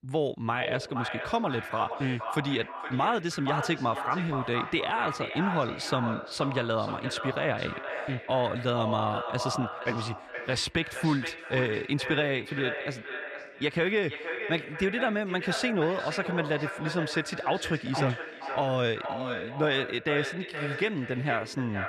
hvor mig måske kommer lidt fra. Mm. Fordi at meget af det, som jeg har tænkt mig at fremhæve i dag, det er altså indhold, som, som jeg lader mig inspirere af. Mm. Og lader mig, altså sådan, hvad kan man sige, respektfuldt øh, inspirere af. Fordi altså, jeg kan jo ikke, man, det er jo det der med, at man kan se noget, og så kan man lade det ligesom sætte sit aftryk i sig. Mm. Og når jeg, da jeg sådan gik igennem den her sådan,